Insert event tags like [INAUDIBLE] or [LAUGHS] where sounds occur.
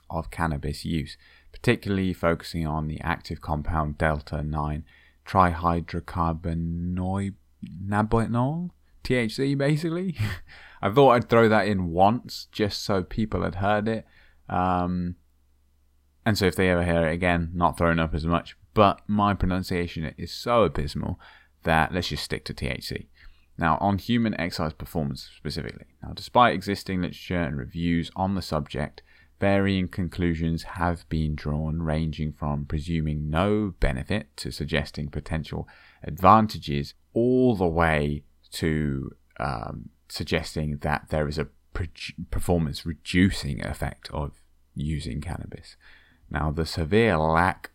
of cannabis use Particularly focusing on the active compound Delta 9 trihydrocarbonoid THC, basically. [LAUGHS] I thought I'd throw that in once just so people had heard it. Um, and so if they ever hear it again, not thrown up as much. But my pronunciation is so abysmal that let's just stick to THC. Now, on human excise performance specifically. Now, despite existing literature and reviews on the subject, varying conclusions have been drawn ranging from presuming no benefit to suggesting potential advantages all the way to um, suggesting that there is a pre- performance reducing effect of using cannabis. now the severe lack